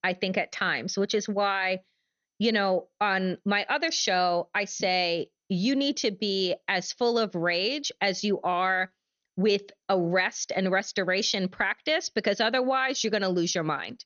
i think at times which is why you know on my other show i say you need to be as full of rage as you are with arrest and restoration practice because otherwise you're going to lose your mind